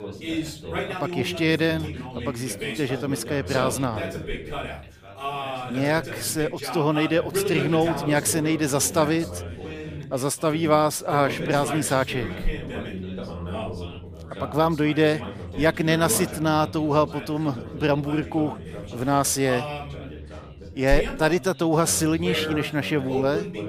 A pak ještě jeden a pak zjistíte, že ta miska je prázdná. Nějak se od toho nejde odstřihnout, nějak se nejde zastavit a zastaví vás až prázdný sáček. A pak vám dojde, jak nenasytná touha po tom brambůrku v nás je. Je tady ta touha silnější než naše vůle